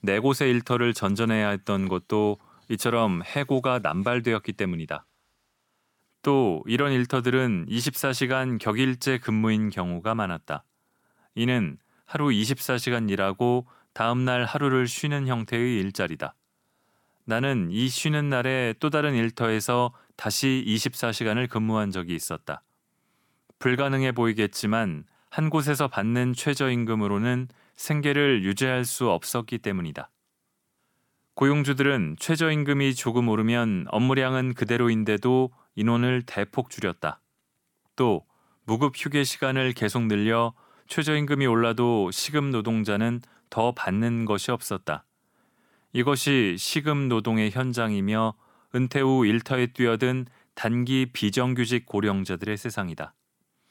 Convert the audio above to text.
내네 곳의 일터를 전전해야 했던 것도 이처럼 해고가 난발되었기 때문이다. 또 이런 일터들은 24시간 격일제 근무인 경우가 많았다. 이는 하루 24시간 일하고 다음날 하루를 쉬는 형태의 일자리다. 나는 이 쉬는 날에 또 다른 일터에서 다시 24시간을 근무한 적이 있었다. 불가능해 보이겠지만 한 곳에서 받는 최저임금으로는 생계를 유지할 수 없었기 때문이다. 고용주들은 최저임금이 조금 오르면 업무량은 그대로인데도 인원을 대폭 줄였다. 또 무급 휴게시간을 계속 늘려 최저임금이 올라도 시급 노동자는 더 받는 것이 없었다. 이것이 시금노동의 현장이며 은퇴 후 일터에 뛰어든 단기 비정규직 고령자들의 세상이다.